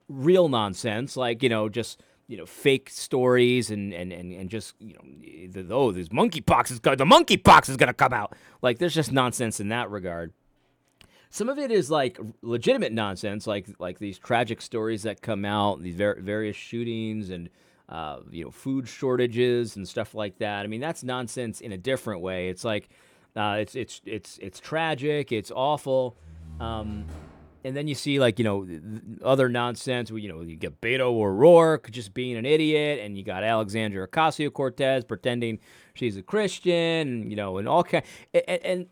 real nonsense like you know just you know fake stories and and and just you know oh this monkey pox is going the monkey pox is gonna come out like there's just nonsense in that regard some of it is like legitimate nonsense, like like these tragic stories that come out, and these ver- various shootings and uh, you know food shortages and stuff like that. I mean, that's nonsense in a different way. It's like, uh, it's it's it's it's tragic. It's awful. Um, and then you see, like you know, other nonsense. You know, you get Beto or just being an idiot, and you got Alexandra Ocasio Cortez pretending she's a Christian. You know, and all kind. And, and,